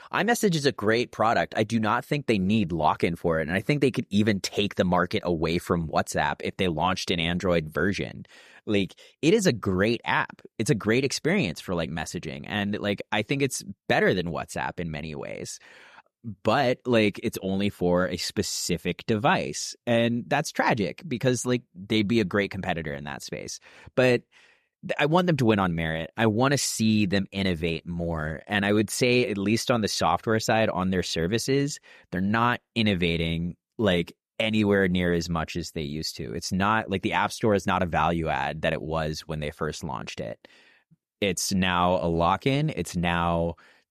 iMessage is a great product. I do not think they need lock-in for it and I think they could even take the market away from WhatsApp if they launched an Android version. Like it is a great app. It's a great experience for like messaging and like I think it's better than WhatsApp in many ways. But, like, it's only for a specific device. And that's tragic because, like, they'd be a great competitor in that space. But I want them to win on merit. I want to see them innovate more. And I would say, at least on the software side, on their services, they're not innovating like anywhere near as much as they used to. It's not like the app store is not a value add that it was when they first launched it. It's now a lock in. It's now.